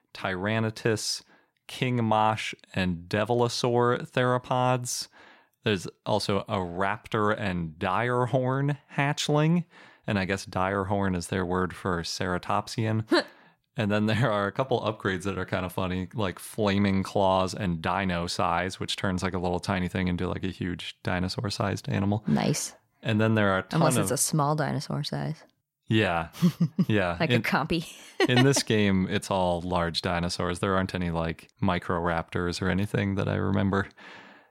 Tyranitus. King Mosh and Devilosaur theropods. There's also a raptor and dire horn hatchling. And I guess dire horn is their word for ceratopsian. and then there are a couple upgrades that are kind of funny, like flaming claws and dino size, which turns like a little tiny thing into like a huge dinosaur sized animal. Nice. And then there are. A ton Unless it's of- a small dinosaur size. Yeah, yeah. like in, a copy. in this game, it's all large dinosaurs. There aren't any like micro raptors or anything that I remember.